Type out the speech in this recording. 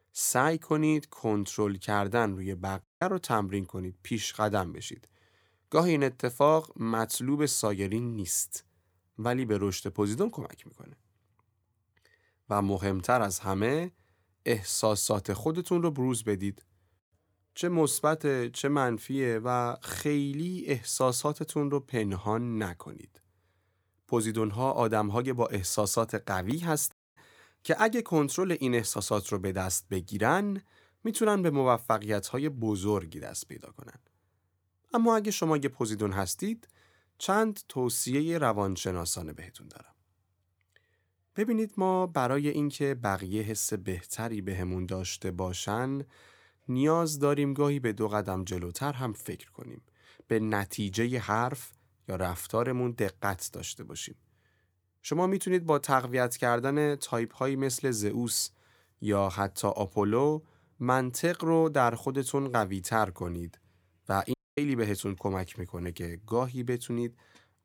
سعی کنید کنترل کردن روی بقیه رو تمرین کنید پیش قدم بشید گاهی این اتفاق مطلوب سایرین نیست ولی به رشد پوزیدون کمک میکنه و مهمتر از همه احساسات خودتون رو بروز بدید چه مثبت چه منفیه و خیلی احساساتتون رو پنهان نکنید پوزیدون ها آدم با احساسات قوی هستند که اگه کنترل این احساسات رو به دست بگیرن میتونن به موفقیت های بزرگی دست پیدا کنن اما اگه شما یه پوزیدون هستید چند توصیه روانشناسانه بهتون دارم. ببینید ما برای اینکه بقیه حس بهتری بهمون به داشته باشن نیاز داریم گاهی به دو قدم جلوتر هم فکر کنیم. به نتیجه حرف یا رفتارمون دقت داشته باشیم. شما میتونید با تقویت کردن تایپ های مثل زئوس یا حتی آپولو منطق رو در خودتون قویتر کنید و این خیلی بهتون کمک میکنه که گاهی بتونید